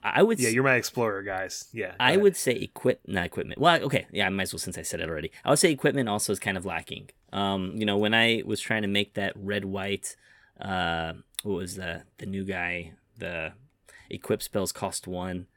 I would yeah, say, you're my explorer guys. Yeah, I ahead. would say equipment, not equipment. Well, okay, yeah, I might as well since I said it already. I would say equipment also is kind of lacking. Um, you know, when I was trying to make that red white, uh. What was the the new guy. The equip spells cost one,